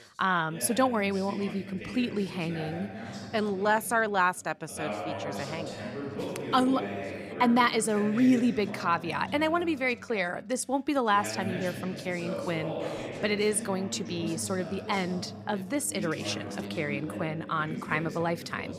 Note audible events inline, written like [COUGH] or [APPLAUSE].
um, so don't worry we won't leave you completely hanging unless our last episode features a hanging [LAUGHS] Un- and that is a really big caveat. And I want to be very clear this won't be the last time you hear from Carrie and Quinn, but it is going to be sort of the end of this iteration of Carrie and Quinn on Crime of a Lifetime.